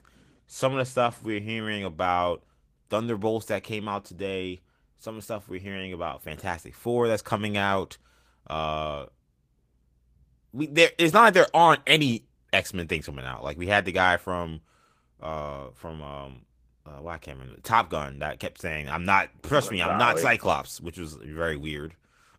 some of the stuff we're hearing about Thunderbolts that came out today, some of the stuff we're hearing about Fantastic Four that's coming out, uh, we, there it's not like there aren't any x-men things coming out like we had the guy from uh from um uh, well, i can't remember top gun that kept saying i'm not oh trust me golly. i'm not cyclops which was very weird